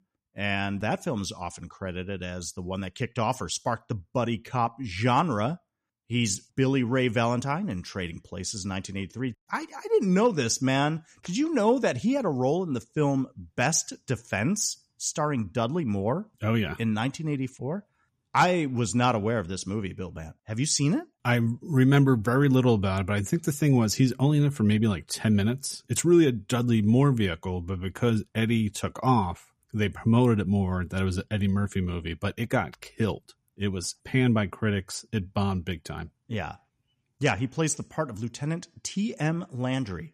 And that film is often credited as the one that kicked off or sparked the buddy cop genre. He's Billy Ray Valentine in Trading Places in 1983. I, I didn't know this man. Did you know that he had a role in the film Best Defense, starring Dudley Moore? Oh yeah, in 1984. I was not aware of this movie. Bill Bant, have you seen it? I remember very little about it, but I think the thing was he's only in it for maybe like ten minutes. It's really a Dudley Moore vehicle, but because Eddie took off they promoted it more that it was an Eddie Murphy movie but it got killed it was panned by critics it bombed big time yeah yeah he plays the part of lieutenant T M Landry